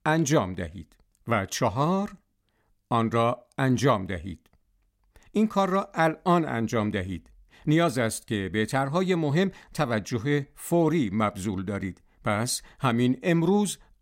انجام دهید. و چهار آن را انجام دهید. این کار را الان انجام دهید. نیاز است که به ترهای مهم توجه فوری مبذول دارید. پس همین امروز